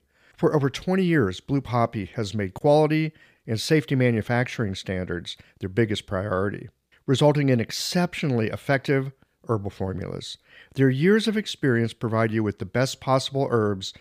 For over 20 years, Blue Poppy has made quality and safety manufacturing standards their biggest priority, resulting in exceptionally effective herbal formulas. Their years of experience provide you with the best possible herbs,